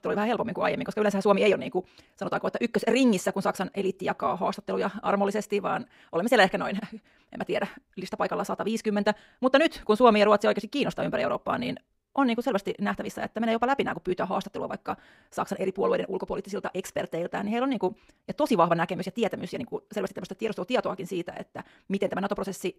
vähän helpommin kuin aiemmin, koska yleensä Suomi ei ole, niin kuin, sanotaanko, että ykkösringissä, kun Saksan eliitti jakaa haastatteluja armollisesti, vaan olemme siellä ehkä noin, en tiedä. Lista paikalla 150. Mutta nyt kun Suomi ja Ruotsi oikeasti kiinnostaa ympäri Eurooppaa, niin on niin kuin selvästi nähtävissä, että menee jopa läpinää, kun pyytää haastattelua vaikka Saksan eri puolueiden ulkopoliittisilta eksperteiltään, niin heillä on niin kuin ja tosi vahva näkemys ja tietämys ja niin kuin selvästi tämmöistä siitä, että miten tämä NATO-prosessi